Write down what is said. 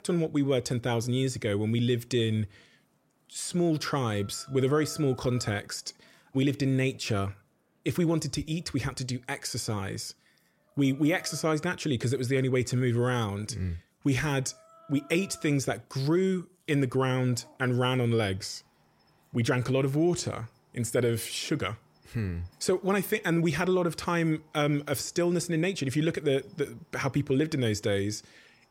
on what we were 10000 years ago when we lived in small tribes with a very small context we lived in nature if we wanted to eat we had to do exercise we we exercised naturally because it was the only way to move around mm. we had we ate things that grew in the ground and ran on legs we drank a lot of water Instead of sugar, hmm. so when I think, and we had a lot of time um, of stillness in the nature. And if you look at the, the how people lived in those days,